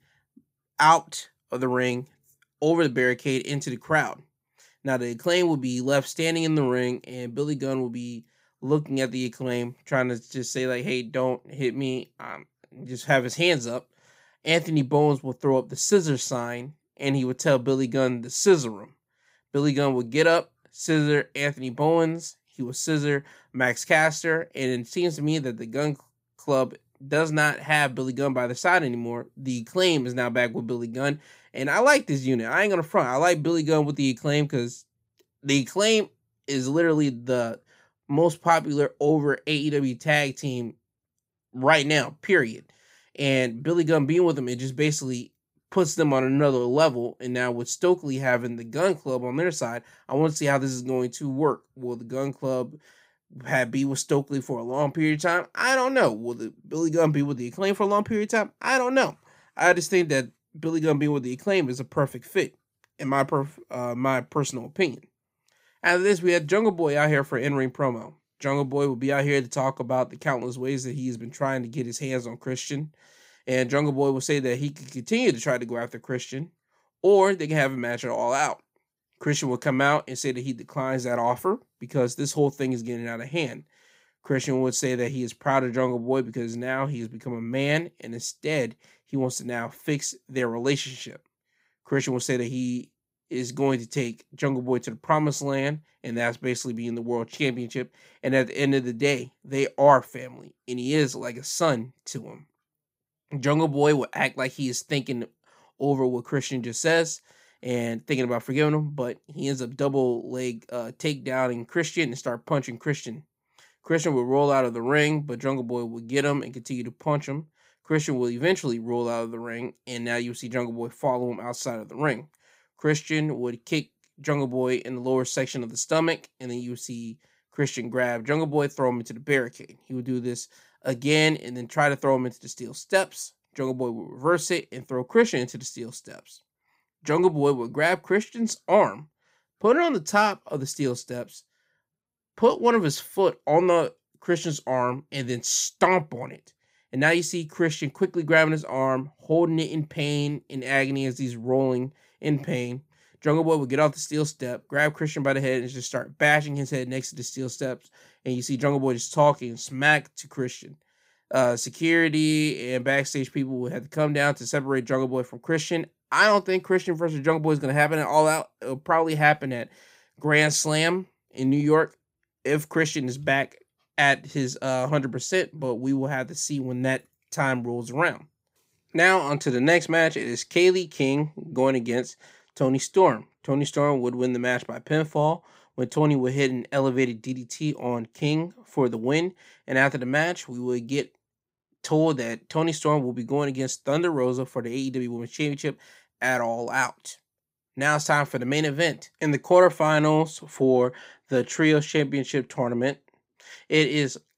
out of the ring over the barricade into the crowd. Now the acclaim will be left standing in the ring, and Billy Gunn will be looking at the acclaim, trying to just say like, "Hey, don't hit me, I um, just have his hands up." Anthony Bowens will throw up the scissor sign, and he would tell Billy Gunn the scissor room. Billy Gunn would get up scissor Anthony Bowens. He was scissor, Max Caster. And it seems to me that the Gun Club does not have Billy Gunn by the side anymore. The Claim is now back with Billy Gunn. And I like this unit. I ain't gonna front. I like Billy Gun with the Acclaim because the Acclaim is literally the most popular over AEW tag team right now, period. And Billy Gunn being with him, it just basically. Puts them on another level, and now with Stokely having the gun club on their side, I want to see how this is going to work. Will the gun club have be with Stokely for a long period of time? I don't know. Will the Billy Gunn be with the acclaim for a long period of time? I don't know. I just think that Billy Gunn being with the acclaim is a perfect fit, in my perf- uh, my personal opinion. Out of this, we had Jungle Boy out here for entering promo. Jungle Boy will be out here to talk about the countless ways that he's been trying to get his hands on Christian and jungle boy will say that he can continue to try to go after christian or they can have a match at all out christian will come out and say that he declines that offer because this whole thing is getting out of hand christian would say that he is proud of jungle boy because now he has become a man and instead he wants to now fix their relationship christian will say that he is going to take jungle boy to the promised land and that's basically being the world championship and at the end of the day they are family and he is like a son to him Jungle Boy would act like he is thinking over what Christian just says and thinking about forgiving him, but he ends up double leg uh, takedowning Christian and start punching Christian. Christian would roll out of the ring, but Jungle Boy would get him and continue to punch him. Christian will eventually roll out of the ring, and now you'll see Jungle Boy follow him outside of the ring. Christian would kick Jungle Boy in the lower section of the stomach, and then you'll see Christian grab Jungle Boy throw him into the barricade. He would do this again and then try to throw him into the steel steps jungle boy will reverse it and throw christian into the steel steps jungle boy will grab christian's arm put it on the top of the steel steps put one of his foot on the christian's arm and then stomp on it and now you see christian quickly grabbing his arm holding it in pain and agony as he's rolling in pain Jungle Boy would get off the steel step, grab Christian by the head, and just start bashing his head next to the steel steps. And you see Jungle Boy just talking smack to Christian. Uh, security and backstage people would have to come down to separate Jungle Boy from Christian. I don't think Christian versus Jungle Boy is going to happen at all out. It'll probably happen at Grand Slam in New York if Christian is back at his uh, 100%, but we will have to see when that time rolls around. Now, on to the next match. It is Kaylee King going against. Tony Storm. Tony Storm would win the match by pinfall when Tony would hit an elevated DDT on King for the win. And after the match, we would get told that Tony Storm will be going against Thunder Rosa for the AEW Women's Championship at All Out. Now it's time for the main event. In the quarterfinals for the Trio Championship Tournament, it is